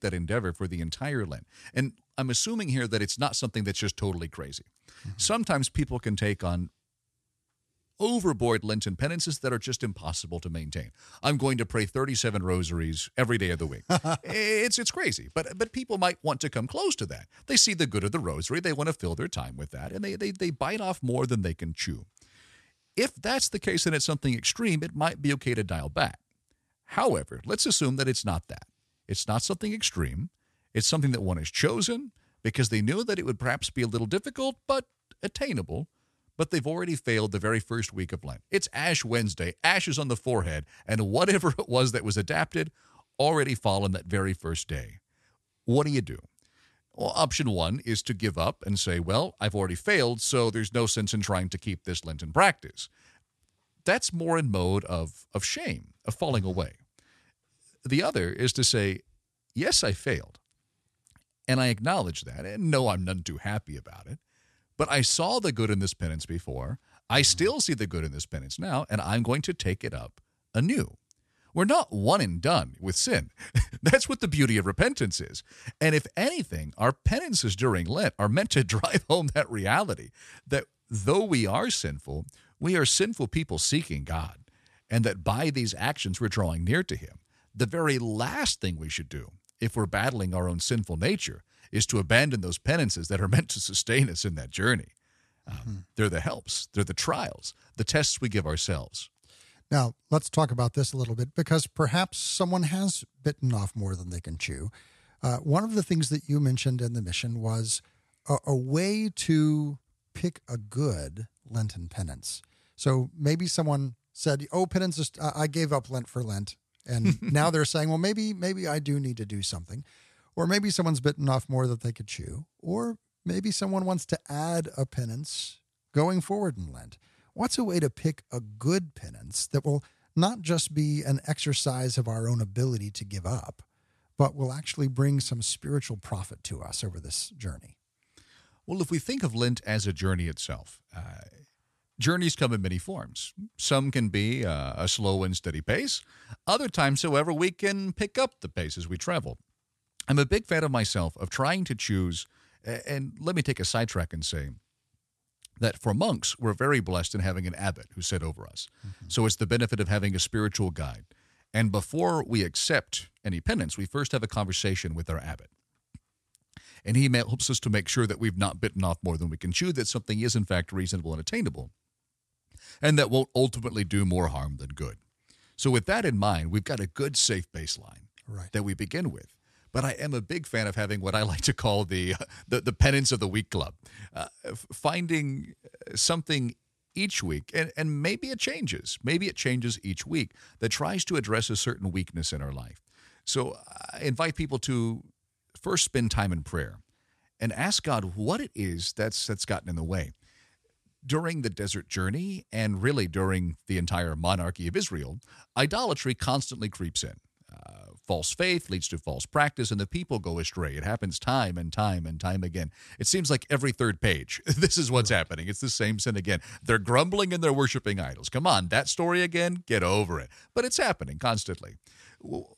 that endeavor for the entire Lent and. I'm assuming here that it's not something that's just totally crazy. Mm-hmm. Sometimes people can take on overboard Lenten penances that are just impossible to maintain. I'm going to pray 37 rosaries every day of the week. it's, it's crazy, but, but people might want to come close to that. They see the good of the rosary, they want to fill their time with that, and they, they, they bite off more than they can chew. If that's the case and it's something extreme, it might be okay to dial back. However, let's assume that it's not that, it's not something extreme. It's something that one has chosen because they knew that it would perhaps be a little difficult, but attainable. But they've already failed the very first week of Lent. It's Ash Wednesday, ashes on the forehead, and whatever it was that was adapted already fallen that very first day. What do you do? Well, option one is to give up and say, Well, I've already failed, so there's no sense in trying to keep this Lent in practice. That's more in mode of, of shame, of falling away. The other is to say, Yes, I failed and i acknowledge that and no i'm none too happy about it but i saw the good in this penance before i still see the good in this penance now and i'm going to take it up anew we're not one and done with sin that's what the beauty of repentance is and if anything our penances during lent are meant to drive home that reality that though we are sinful we are sinful people seeking god and that by these actions we're drawing near to him the very last thing we should do if we're battling our own sinful nature, is to abandon those penances that are meant to sustain us in that journey. Um, mm-hmm. They're the helps. They're the trials, the tests we give ourselves. Now let's talk about this a little bit because perhaps someone has bitten off more than they can chew. Uh, one of the things that you mentioned in the mission was a, a way to pick a good Lenten penance. So maybe someone said, "Oh, penance! Uh, I gave up Lent for Lent." And now they're saying, well, maybe, maybe I do need to do something, or maybe someone's bitten off more than they could chew, or maybe someone wants to add a penance going forward in Lent. What's a way to pick a good penance that will not just be an exercise of our own ability to give up, but will actually bring some spiritual profit to us over this journey? Well, if we think of Lent as a journey itself. Uh Journeys come in many forms some can be uh, a slow and steady pace other times however we can pick up the pace as we travel I'm a big fan of myself of trying to choose and let me take a sidetrack and say that for monks we're very blessed in having an abbot who set over us mm-hmm. so it's the benefit of having a spiritual guide and before we accept any penance we first have a conversation with our abbot and he may, helps us to make sure that we've not bitten off more than we can chew that something is in fact reasonable and attainable and that won't ultimately do more harm than good. So, with that in mind, we've got a good, safe baseline right. that we begin with. But I am a big fan of having what I like to call the the, the penance of the week club uh, finding something each week, and, and maybe it changes, maybe it changes each week that tries to address a certain weakness in our life. So, I invite people to first spend time in prayer and ask God what it is that's that's gotten in the way. During the desert journey, and really during the entire monarchy of Israel, idolatry constantly creeps in. Uh, false faith leads to false practice, and the people go astray. It happens time and time and time again. It seems like every third page, this is what's right. happening. It's the same sin again. They're grumbling and they're worshiping idols. Come on, that story again, get over it. But it's happening constantly.